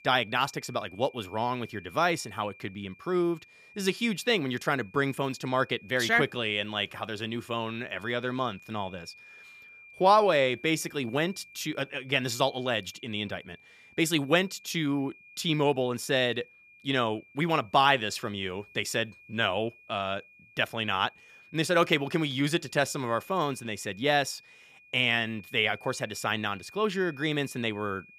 diagnostics about like what was wrong with your device and how it could be improved this is a huge thing when you're trying to bring phones to market very sure. quickly and like how there's a new phone every other month and all this Huawei basically went to, again, this is all alleged in the indictment, basically went to T Mobile and said, you know, we want to buy this from you. They said, no, uh, definitely not. And they said, okay, well, can we use it to test some of our phones? And they said, yes. And they, of course, had to sign non disclosure agreements and they were